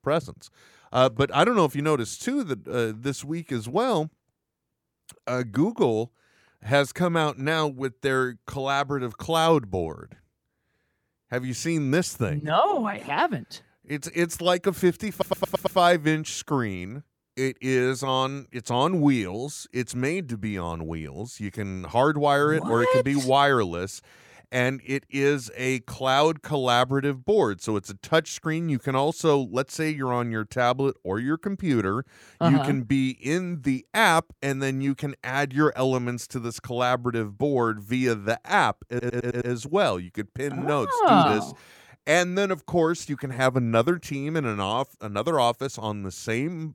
presence, uh, but I don't know if you noticed too that uh, this week as well, uh, Google has come out now with their collaborative cloud board. Have you seen this thing? No, I haven't. It's it's like a 55-inch screen. It is on it's on wheels. It's made to be on wheels. You can hardwire it what? or it can be wireless. And it is a cloud collaborative board. So it's a touchscreen. You can also, let's say you're on your tablet or your computer, uh-huh. you can be in the app and then you can add your elements to this collaborative board via the app as well. You could pin oh. notes, do this. And then, of course, you can have another team in an off another office on the same